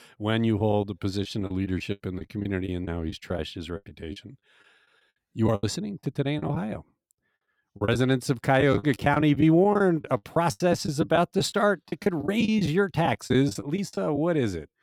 when you hold the position of leadership in the community. And now he's trashed his reputation. You are listening to Today in Ohio. Residents of Cuyahoga County, be warned a process is about to start that could raise your taxes. Lisa, what is it?